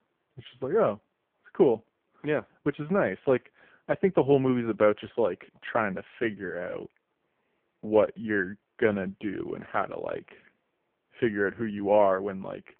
It's just like oh, it's cool. Yeah, which is nice. Like I think the whole movie is about just like trying to figure out what you're gonna do and how to like figure out who you are when like